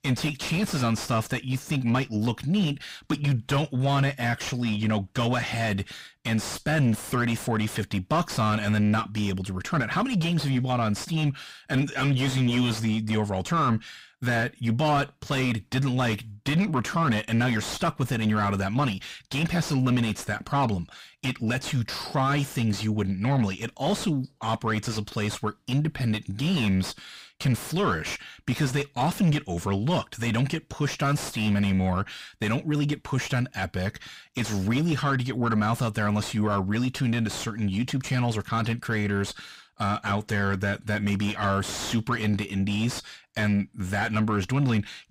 and take chances on stuff that you think might look neat but you don't want to actually you know go ahead and spend 30 40 50 bucks on and then not be able to return it how many games have you bought on steam and i'm using you as the the overall term that you bought played didn't like didn't return it, and now you're stuck with it, and you're out of that money. Game Pass eliminates that problem. It lets you try things you wouldn't normally. It also operates as a place where independent games can flourish because they often get overlooked. They don't get pushed on Steam anymore. They don't really get pushed on Epic. It's really hard to get word of mouth out there unless you are really tuned into certain YouTube channels or content creators uh, out there that that maybe are super into indies. And that number is dwindling.